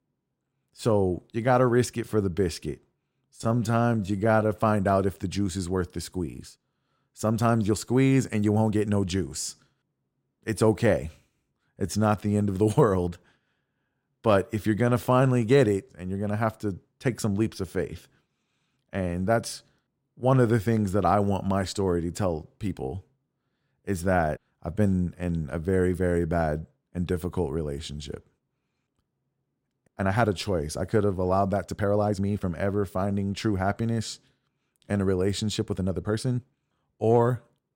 So you gotta risk it for the biscuit. Sometimes you gotta find out if the juice is worth the squeeze. Sometimes you'll squeeze and you won't get no juice. It's okay, it's not the end of the world. But if you're gonna finally get it and you're gonna have to take some leaps of faith, and that's one of the things that I want my story to tell people is that i've been in a very, very bad and difficult relationship. and i had a choice. i could have allowed that to paralyze me from ever finding true happiness and a relationship with another person. or